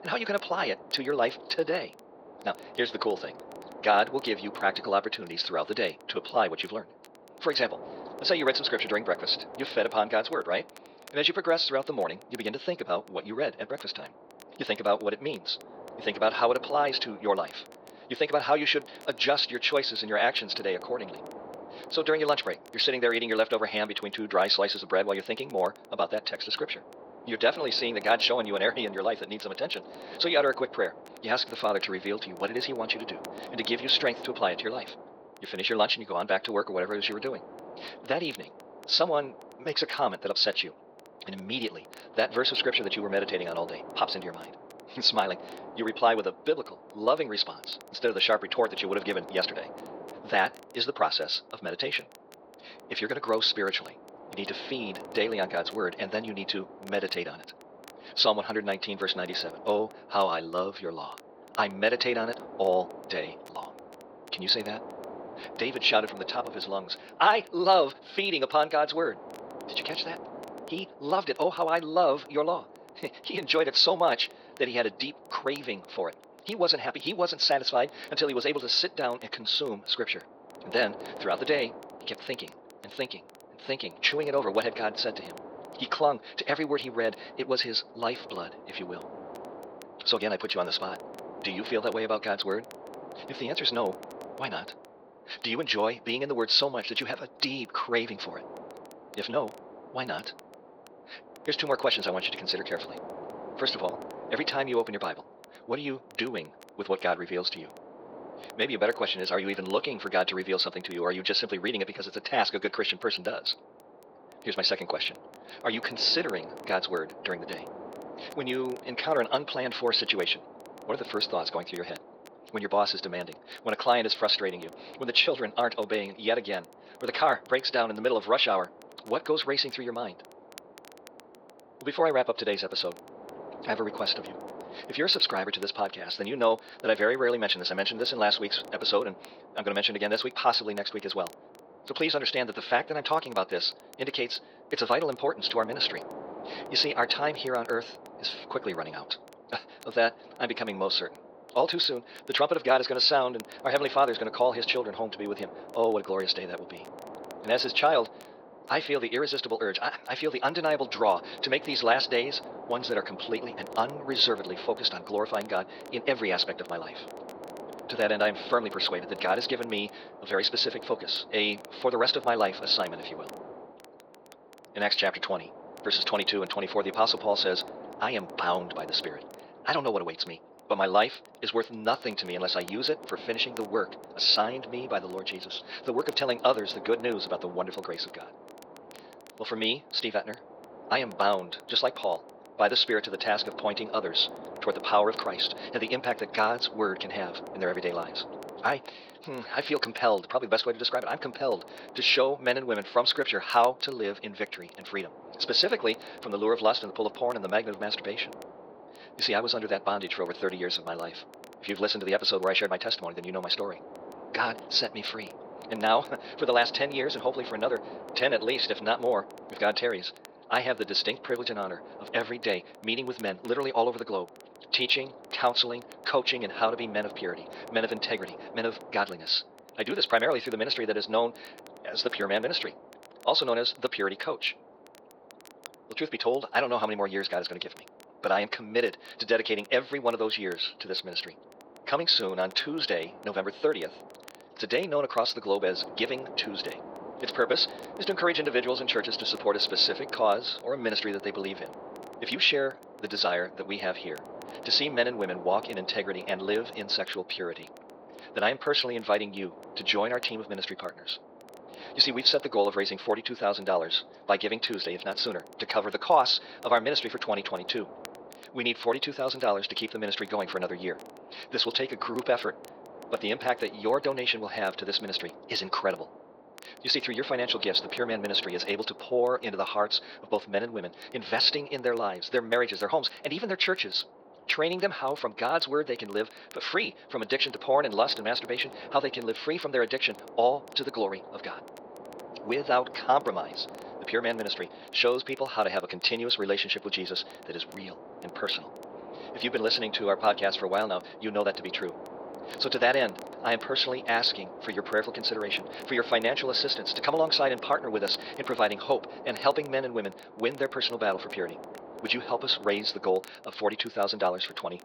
and how you can apply it to your life today. Now, here's the cool thing God will give you practical opportunities throughout the day to apply what you've learned. For example, let's say you read some scripture during breakfast, you fed upon God's word, right? And as you progress throughout the morning, you begin to think about what you read at breakfast time. You think about what it means. You think about how it applies to your life. You think about how you should adjust your choices and your actions today accordingly. So during your lunch break, you're sitting there eating your leftover ham between two dry slices of bread while you're thinking more about that text of Scripture. You're definitely seeing that God's showing you an area in your life that needs some attention. So, you utter a quick prayer. You ask the Father to reveal to you what it is He wants you to do and to give you strength to apply it to your life. You finish your lunch and you go on back to work or whatever it is you were doing. That evening, someone makes a comment that upsets you. And immediately, that verse of scripture that you were meditating on all day pops into your mind. Smiling, you reply with a biblical, loving response instead of the sharp retort that you would have given yesterday. That is the process of meditation. If you're going to grow spiritually, you need to feed daily on God's word, and then you need to meditate on it. Psalm 119, verse 97. Oh, how I love your law! I meditate on it all day long. Can you say that? David shouted from the top of his lungs, I love feeding upon God's word. Did you catch that? He loved it. Oh, how I love your law. he enjoyed it so much that he had a deep craving for it. He wasn't happy. He wasn't satisfied until he was able to sit down and consume scripture. And then throughout the day, he kept thinking and thinking and thinking, chewing it over. What had God said to him? He clung to every word he read. It was his lifeblood, if you will. So again, I put you on the spot. Do you feel that way about God's Word? If the answer is no, why not? Do you enjoy being in the Word so much that you have a deep craving for it? If no, why not? Here's two more questions I want you to consider carefully. First of all, every time you open your Bible, what are you doing with what God reveals to you? Maybe a better question is, are you even looking for God to reveal something to you, or are you just simply reading it because it's a task a good Christian person does? Here's my second question Are you considering God's Word during the day? When you encounter an unplanned-for situation, what are the first thoughts going through your head? When your boss is demanding, when a client is frustrating you, when the children aren't obeying yet again, or the car breaks down in the middle of rush hour. What goes racing through your mind? Well, before I wrap up today's episode, I have a request of you. If you're a subscriber to this podcast, then you know that I very rarely mention this. I mentioned this in last week's episode and I'm going to mention it again this week, possibly next week as well. So please understand that the fact that I'm talking about this indicates it's of vital importance to our ministry. You see, our time here on earth is quickly running out. of that, I am becoming most certain. All too soon, the trumpet of God is going to sound, and our Heavenly Father is going to call His children home to be with Him. Oh, what a glorious day that will be! And as His child, I feel the irresistible urge, I, I feel the undeniable draw to make these last days ones that are completely and unreservedly focused on glorifying god in every aspect of my life to that end i am firmly persuaded that god has given me a very specific focus a for the rest of my life assignment if you will. in acts chapter twenty verses twenty two and twenty four the apostle paul says i am bound by the spirit i don't know what awaits me but my life. Is worth nothing to me unless I use it for finishing the work assigned me by the Lord Jesus, the work of telling others the good news about the wonderful grace of God. Well, for me, Steve Etner, I am bound, just like Paul, by the Spirit to the task of pointing others toward the power of Christ and the impact that God's Word can have in their everyday lives. I. Hmm, I feel compelled, probably the best way to describe it. I'm compelled to show men and women from scripture how to live in victory and freedom, specifically from the lure of lust and the pull of porn and the magnet of masturbation. You see, I was under that bondage for over thirty years of my life. If you've listened to the episode where I shared my testimony, then you know my story. God set me free, and now, for the last ten years and hopefully for another. 10 at least, if not more, if God tarries, I have the distinct privilege and honor of every day meeting with men literally all over the globe, teaching, counseling, coaching in how to be men of purity, men of integrity, men of godliness. I do this primarily through the ministry that is known as the Pure Man Ministry, also known as the Purity Coach. Well, truth be told, I don't know how many more years God is going to give me, but I am committed to dedicating every one of those years to this ministry. Coming soon on Tuesday, November 30th, it's a day known across the globe as Giving Tuesday. Its purpose is to encourage individuals and churches to support a specific cause or a ministry that they believe in. If you share the desire that we have here, to see men and women walk in integrity and live in sexual purity, then I am personally inviting you to join our team of ministry partners. You see, we've set the goal of raising $42,000 by giving Tuesday, if not sooner, to cover the costs of our ministry for 2022. We need $42,000 to keep the ministry going for another year. This will take a group effort. But the impact that your donation will have to this ministry is incredible. You see, through your financial gifts, the Pure Man Ministry is able to pour into the hearts of both men and women, investing in their lives, their marriages, their homes, and even their churches, training them how from God's word they can live free from addiction to porn and lust and masturbation, how they can live free from their addiction, all to the glory of God. Without compromise, the Pure Man Ministry shows people how to have a continuous relationship with Jesus that is real and personal. If you've been listening to our podcast for a while now, you know that to be true. So to that end, I am personally asking for your prayerful consideration, for your financial assistance to come alongside and partner with us in providing hope and helping men and women win their personal battle for purity would you help us raise the goal of $42,000 for 2022